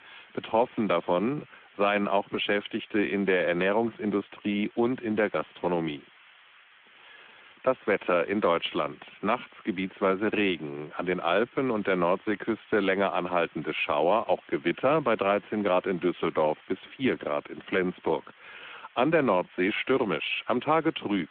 Betroffen davon seien auch Beschäftigte in der Ernährungsindustrie und in der Gastronomie. Das Wetter in Deutschland, nachts gebietsweise Regen, an den Alpen und der Nordseeküste länger anhaltende Schauer, auch Gewitter bei 13 Grad in Düsseldorf bis 4 Grad in Flensburg, an der Nordsee stürmisch, am Tage